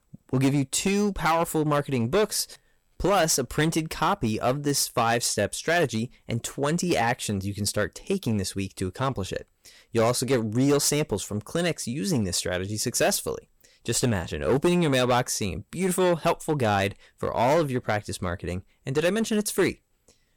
We'll give you two powerful marketing books. Plus, a printed copy of this five step strategy and 20 actions you can start taking this week to accomplish it. You'll also get real samples from clinics using this strategy successfully. Just imagine opening your mailbox, seeing a beautiful, helpful guide for all of your practice marketing. And did I mention it's free?